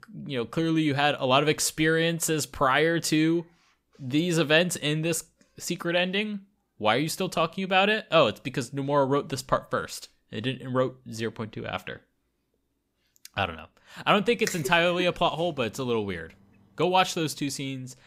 you know, clearly you had a lot of experiences prior to these events in this secret ending. Why are you still talking about it? Oh, it's because Nomura wrote this part first and didn't wrote zero point two after. I don't know. I don't think it's entirely a plot hole, but it's a little weird. Go watch those two scenes.